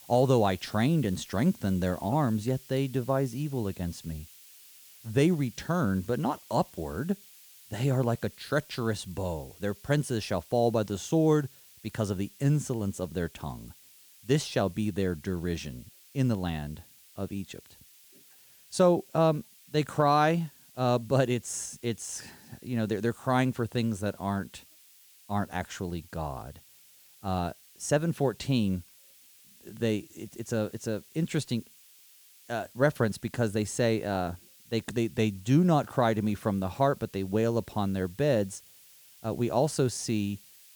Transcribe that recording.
Although I trained and strengthened their arms, yet they devise evil against me. They return, but not upward. They are like a treacherous bow. Their princes shall fall by the sword because of the insolence of their tongue. This shall be their derision in the land of Egypt. So um, they cry, uh, but it's, it's you know they're, they're crying for things that aren't, aren't actually God. Uh, Seven fourteen, they it, it's an it's a interesting uh, reference because they say uh, they, they, they do not cry to me from the heart, but they wail upon their beds. Uh, we also see